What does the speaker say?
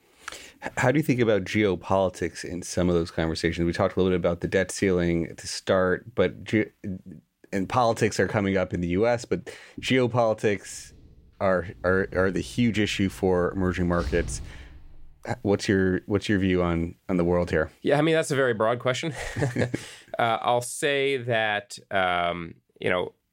How do you think about geopolitics in some of those conversations? We talked a little bit about the debt ceiling at the start, but ge- and politics are coming up in the u s. But geopolitics are, are are the huge issue for emerging markets. what's your What's your view on on the world here? Yeah, I mean, that's a very broad question. uh, I'll say that um you know,